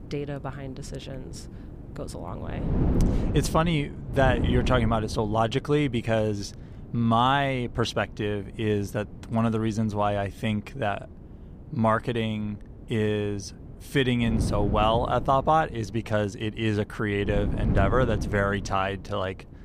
data behind decisions goes a long way it's funny that you're talking about it so logically because my perspective is that one of the reasons why i think that marketing is fitting in so well at thoughtbot is because it is a creative endeavor that's very tied to like